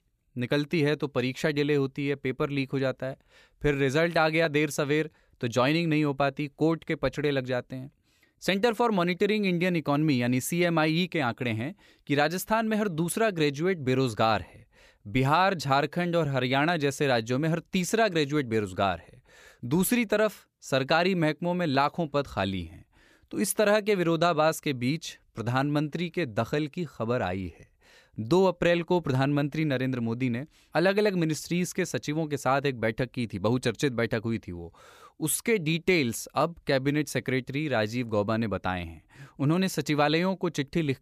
निकलती है तो परीक्षा डिले होती है पेपर लीक हो जाता है फिर रिजल्ट आ गया देर सवेर तो ज्वाइनिंग नहीं हो पाती कोर्ट के पचड़े लग जाते हैं centre for monitoring Indian economy यानी सी के आंकड़े हैं कि राजस्थान में हर दूसरा ग्रेजुएट बेरोजगार है बिहार झारखंड और हरियाणा जैसे राज्यों में हर तीसरा ग्रेजुएट बेरोजगार है दूसरी तरफ सरकारी महकमों में लाखों पद खाली हैं तो इस तरह के विरोधाभास के बीच प्रधानमंत्री के दखल की खबर आई है दो अप्रैल को प्रधानमंत्री नरेंद्र मोदी ने अलग अलग मिनिस्ट्रीज के सचिवों के साथ एक बैठक की थी बहुचर्चित बैठक हुई थी वो उसके डिटेल्स अब कैबिनेट सेक्रेटरी राजीव गौबा ने बताए हैं उन्होंने सचिवालयों को चिट्ठी